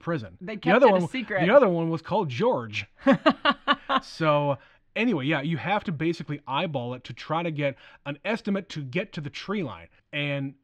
They kept the other it a one, secret. The other one was called George. so anyway, yeah, you have to basically eyeball it to try to get an estimate to get to the tree line. And